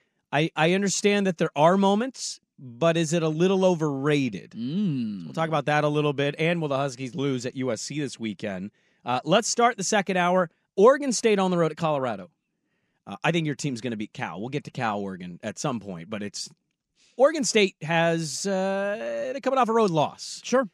I I understand that there are moments, but is it a little overrated? Mm. We'll talk about that a little bit. And will the Huskies lose at USC this weekend? Uh, let's start the second hour. Oregon stayed on the road at Colorado. Uh, I think your team's going to beat Cal. We'll get to Cal Oregon at some point, but it's oregon state has uh, they're coming off a road loss sure